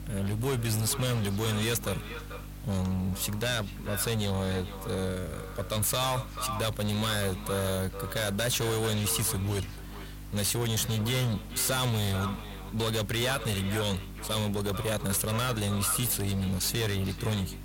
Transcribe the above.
Любой бизнесмен, любой инвестор, он всегда оценивает потенциал, всегда понимает, какая отдача у его инвестиций будет. На сегодняшний день самый благоприятный регион Самая благоприятная страна для инвестиций именно в сфере электроники